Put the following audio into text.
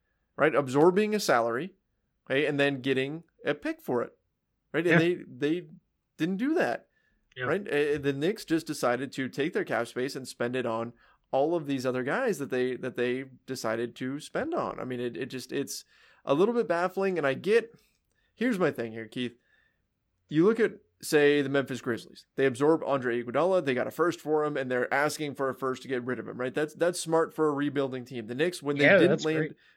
right, absorbing a salary, okay, and then getting a pick for it, right? And yep. they they didn't do that, yep. right? And the Knicks just decided to take their cash space and spend it on all of these other guys that they that they decided to spend on. I mean, it it just it's. A little bit baffling, and I get. Here's my thing, here, Keith. You look at, say, the Memphis Grizzlies. They absorb Andre Iguodala. They got a first for him, and they're asking for a first to get rid of him, right? That's that's smart for a rebuilding team. The Knicks, when they yeah, didn't land, great.